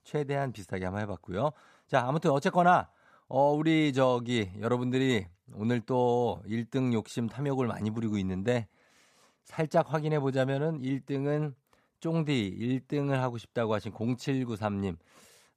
최대한 비슷하게 한번 해 봤고요. 자, 아무튼 어쨌거나 어, 우리 저기 여러분들이 오늘 또 1등 욕심 탐욕을 많이 부리고 있는데 살짝 확인해 보자면은 1등은 종디 1등을 하고 싶다고 하신 0793님.